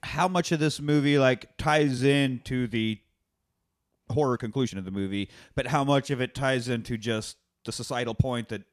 how much of this movie like ties into the horror conclusion of the movie, but how much of it ties into just the societal point that